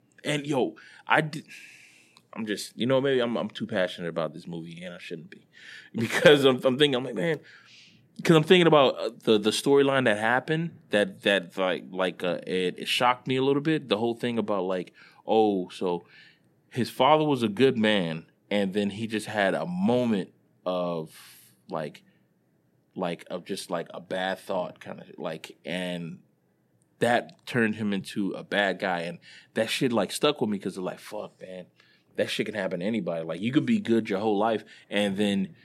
And yo, I did. I'm just, you know, maybe I'm, I'm too passionate about this movie, and I shouldn't be, because I'm, I'm thinking, I'm like, man, because I'm thinking about the the storyline that happened that that like like uh, it, it shocked me a little bit. The whole thing about like, oh, so his father was a good man, and then he just had a moment of like, like of just like a bad thought, kind of like, and that turned him into a bad guy, and that shit like stuck with me because like, fuck, man. That shit can happen to anybody. Like you could be good your whole life, and then